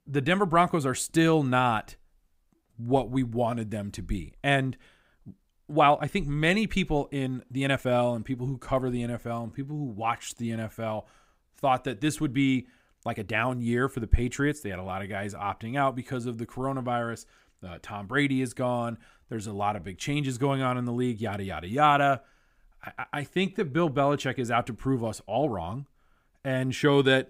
The Denver Broncos are still not what we wanted them to be. And while I think many people in the NFL and people who cover the NFL and people who watch the NFL thought that this would be like a down year for the Patriots, they had a lot of guys opting out because of the coronavirus. Uh, Tom Brady is gone. There's a lot of big changes going on in the league, yada, yada, yada. I, I think that Bill Belichick is out to prove us all wrong and show that